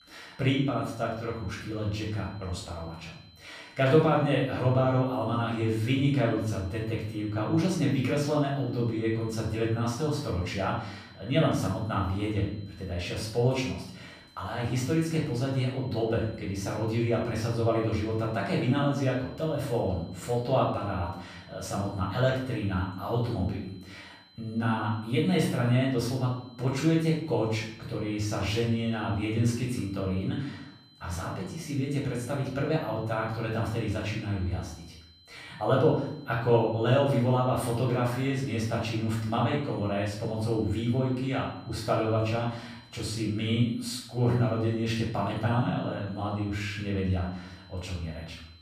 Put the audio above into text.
Prípad tak trochu štýle Jacka Rozparovača. Každopádne hrobárov Almanach je vynikajúca detektívka, úžasne vykreslené obdobie konca 19. storočia, nielen samotná Viedeň, vtedajšia spoločnosť, ale aj historické pozadie o dobe, kedy sa rodili a presadzovali do života také vynálezy ako telefón, fotoaparát, samotná elektrína, automobily. Na jednej strane doslova počujete koč, ktorý sa ženie na viedenský cintorín. A v zápäti si viete predstaviť prvé autá, ktoré tam vtedy začínajú jazdiť. Alebo ako Leo vyvoláva fotografie z miesta Činu v tmavej komore s pomocou vývojky a ustaľovača, čo si my skôr na ešte pamätáme, ale mladí už nevedia, o čom je reč.